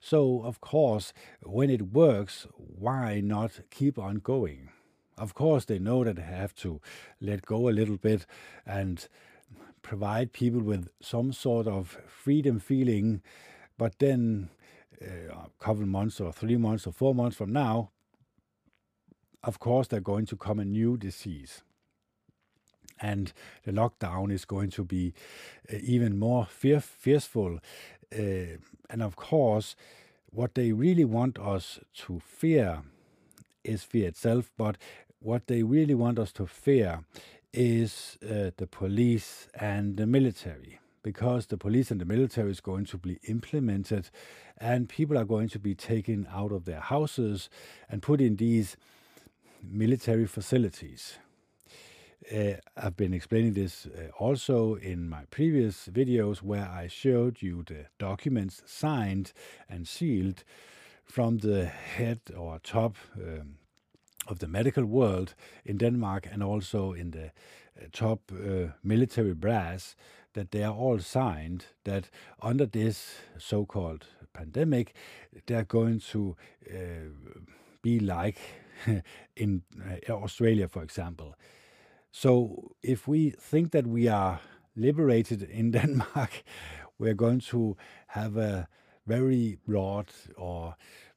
so, of course, when it works, why not keep on going? of course, they know that they have to let go a little bit and provide people with some sort of freedom feeling. but then, uh, a couple of months or three months or four months from now, of course, they're going to come a new disease. And the lockdown is going to be uh, even more fearful. Uh, and of course, what they really want us to fear is fear itself, but what they really want us to fear is uh, the police and the military. Because the police and the military is going to be implemented, and people are going to be taken out of their houses and put in these military facilities. Uh, I've been explaining this uh, also in my previous videos where I showed you the documents signed and sealed from the head or top um, of the medical world in Denmark and also in the uh, top uh, military brass. That they are all signed that under this so called pandemic, they're going to uh, be like in, uh, in Australia, for example so if we think that we are liberated in denmark, we're going to have a very broad or